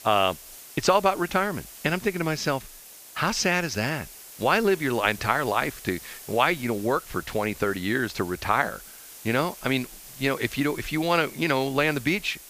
Uh, it's all about retirement, and I'm thinking to myself, how sad is that? Why live your entire life to? Why you don't know, work for 20, 30 years to retire? You know, I mean, you know, if you do if you want to, you know, lay on the beach.